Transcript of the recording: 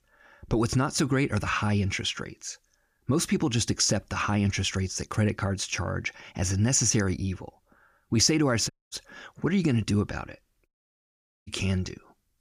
But what's not so great are the high interest rates. Most people just accept the high interest rates that credit cards charge as a necessary evil. We say to ourselves, what are you going to do about it? you can do